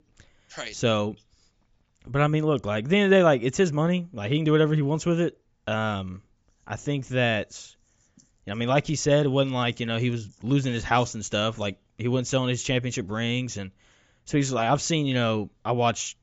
Right. So, but I mean, look, like at the end of the day, like it's his money. Like he can do whatever he wants with it. Um, I think that, you know, I mean, like he said, it wasn't like you know he was losing his house and stuff. Like he wasn't selling his championship rings, and so he's like, I've seen you know I watched